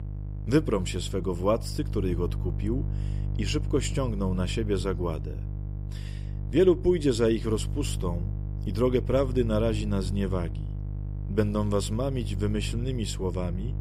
wyprą się swego władcy, który ich odkupił, i szybko ściągną na siebie zagładę. Wielu pójdzie za ich rozpustą, i drogę prawdy narazi na zniewagi. Będą was mamić wymyślnymi słowami